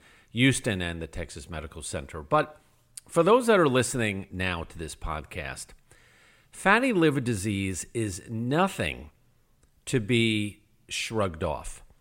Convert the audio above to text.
houston and the texas medical center but for those that are listening now to this podcast fatty liver disease is nothing to be shrugged off